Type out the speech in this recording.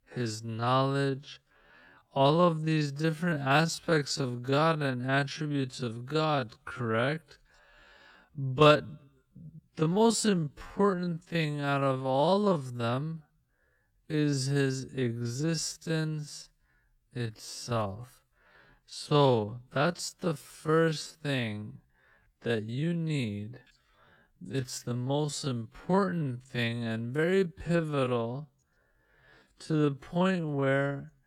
his knowledge all of these different aspects of God and attributes of God, correct? But the most important thing out of all of them is his existence itself. So that's the first thing that you need. It's the most important thing and very pivotal to the point where